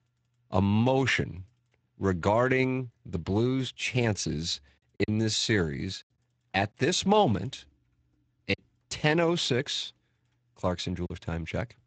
emotion regarding the Blues' chances in this series at this moment? ten oh six Clarkson Jewelers time check